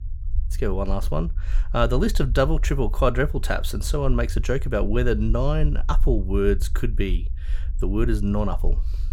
let's go one last one. Uh, the list of double, triple, quadruple taps and so on makes a joke about whether nine apple words could be. the word is non-apple.